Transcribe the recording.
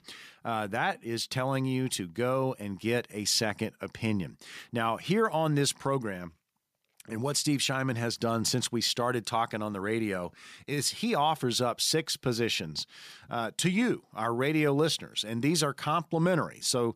that is telling you to go and get a second opinion now here on this program and what Steve Shyman has done since we started talking on the radio is he offers up six positions uh, to you, our radio listeners, and these are complimentary. So,